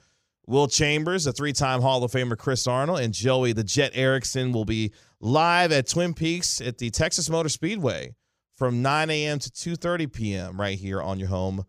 Will Chambers, a three-time Hall of Famer Chris Arnold, and Joey the Jet Erickson will be live at Twin Peaks at the Texas Motor Speedway from 9 a.m. to 230 p.m. right here on your home